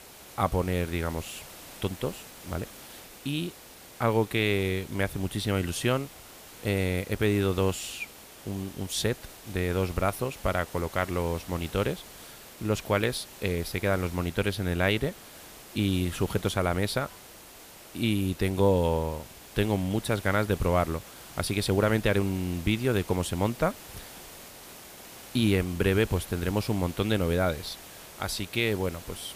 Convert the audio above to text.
a poner, digamos, tontos, ¿vale? Y algo que me hace muchísima ilusión, eh, he pedido dos, un, un set de dos brazos para colocar los monitores, los cuales eh, se quedan los monitores en el aire y sujetos a la mesa, y tengo, tengo muchas ganas de probarlo. Así que seguramente haré un vídeo de cómo se monta. Y en breve, pues, tendremos un montón de novedades. Así que, bueno, pues,